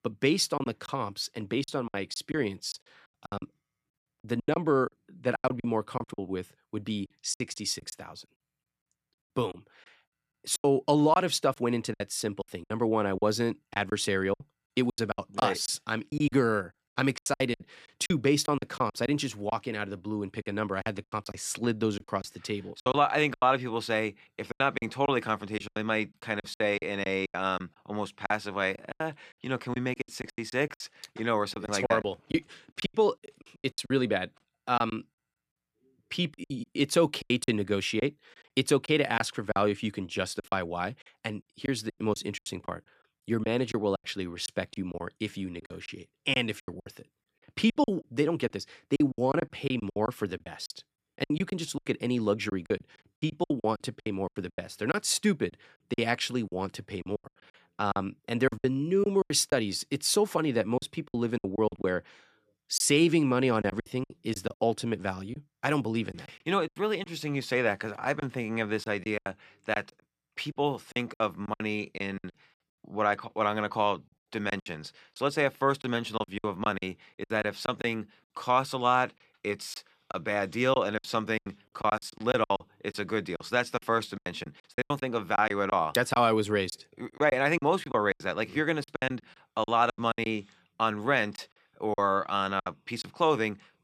but based on the comps and based on my experience, um, the number that I would be more comfortable with would be 66,000. Boom. So a lot of stuff went into that simple thing. Number one, I wasn't adversarial, it was about right. us. I'm eager i'm excited too based on the comps i didn't just walk in out of the blue and pick a number i had the comps i slid those across the table so a lot, i think a lot of people say if they're not being totally confrontational they might kind of say in a um, almost passive way eh, you know can we make it 66 you know or something it's like horrible. that horrible people it's really bad um, peep, it's okay to negotiate it's okay to ask for value if you can justify why and here's the most interesting part your manager will actually respect you more if you negotiate and if you're worth it. People, they don't get this. They wanna pay more for the best. And you can just look at any luxury good. People want to pay more for the best. They're not stupid, they actually want to pay more. Um, and there have been numerous studies. It's so funny that most people live in a world where saving money on everything is the ultimate value. I don't believe in that. You know, it's really interesting you say that because I've been thinking of this idea that people think of money in what I call, what I'm going to call dimensions. So let's say a first dimensional view of money is that if something costs a lot, it's a bad deal and if something costs little, it's a good deal. So that's the first dimension. So they don't think of value at all. That's how I was raised. Right, and I think most people are raised that. Like if you're going to spend a lot of money on rent or on a piece of clothing,